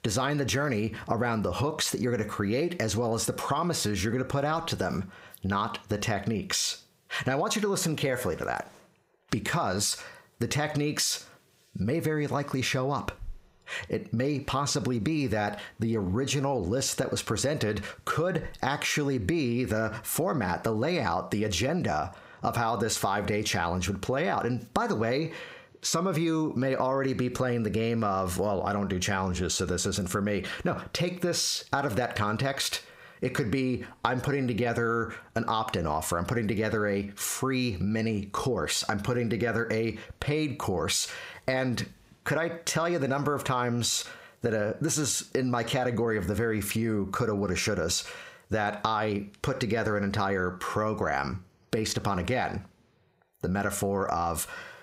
Design the journey around the hooks that you're going to create, as well as the promises you're going to put out to them, not the techniques. Now, I want you to listen carefully to that because the techniques may very likely show up. It may possibly be that the original list that was presented could actually be the format, the layout, the agenda of how this five day challenge would play out. And by the way, some of you may already be playing the game of, well, I don't do challenges, so this isn't for me. No, take this out of that context. It could be I'm putting together an opt in offer, I'm putting together a free mini course, I'm putting together a paid course, and could I tell you the number of times that a, this is in my category of the very few coulda, woulda, shouldas that I put together an entire program based upon, again, the metaphor of